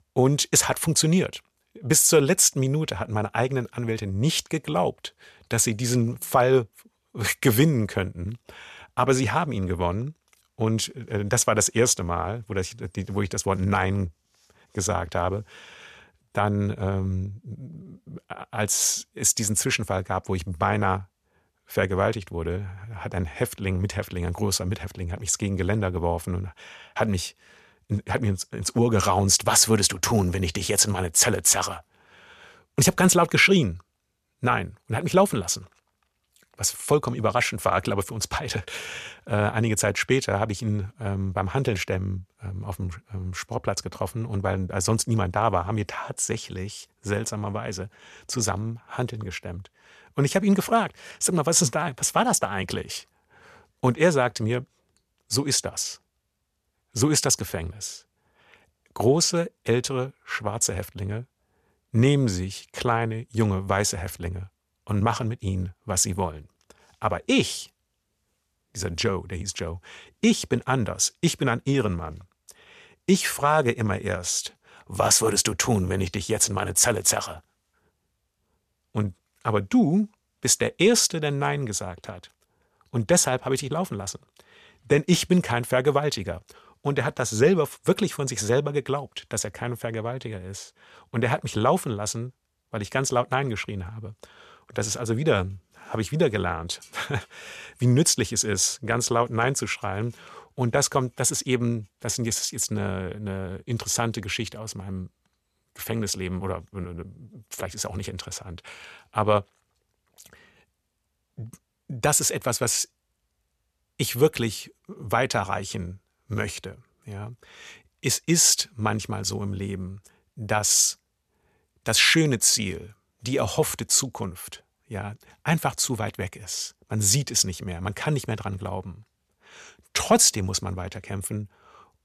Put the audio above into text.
Und es hat funktioniert. Bis zur letzten Minute hatten meine eigenen Anwälte nicht geglaubt, dass sie diesen Fall gewinnen könnten, aber sie haben ihn gewonnen. Und äh, das war das erste Mal, wo, das ich, wo ich das Wort Nein gesagt habe. Dann ähm, als es diesen Zwischenfall gab, wo ich beinahe vergewaltigt wurde, hat ein Häftling mithäftling, ein großer mithäftling, hat mich gegen Geländer geworfen und hat mich hat mir ins, ins Ohr geraunst. Was würdest du tun, wenn ich dich jetzt in meine Zelle zerre? Und ich habe ganz laut geschrien: Nein und hat mich laufen lassen. Was vollkommen überraschend war, glaube ich für uns beide. Einige Zeit später habe ich ihn beim Handeln stemmen auf dem Sportplatz getroffen, und weil sonst niemand da war, haben wir tatsächlich seltsamerweise zusammen Hanteln gestemmt. Und ich habe ihn gefragt: Sag mal, was, ist das, was war das da eigentlich? Und er sagte mir: So ist das. So ist das Gefängnis. Große, ältere, schwarze Häftlinge nehmen sich kleine, junge, weiße Häftlinge. Und machen mit ihnen, was sie wollen. Aber ich, dieser Joe, der hieß Joe, ich bin anders. Ich bin ein Ehrenmann. Ich frage immer erst, was würdest du tun, wenn ich dich jetzt in meine Zelle zerre? Und, aber du bist der Erste, der Nein gesagt hat. Und deshalb habe ich dich laufen lassen. Denn ich bin kein Vergewaltiger. Und er hat das selber wirklich von sich selber geglaubt, dass er kein Vergewaltiger ist. Und er hat mich laufen lassen, weil ich ganz laut Nein geschrien habe. Das ist also wieder, habe ich wieder gelernt, wie nützlich es ist, ganz laut Nein zu schreien. Und das kommt, das ist eben, das ist jetzt eine, eine interessante Geschichte aus meinem Gefängnisleben oder vielleicht ist es auch nicht interessant. Aber das ist etwas, was ich wirklich weiterreichen möchte. Ja? es ist manchmal so im Leben, dass das schöne Ziel, die erhoffte Zukunft, ja, einfach zu weit weg ist. Man sieht es nicht mehr, man kann nicht mehr dran glauben. Trotzdem muss man weiterkämpfen.